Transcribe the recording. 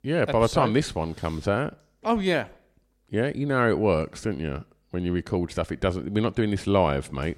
yeah, episode? Yeah, by the time this one comes out. Oh yeah. Yeah, you know how it works, don't you? When you record stuff, it doesn't. We're not doing this live,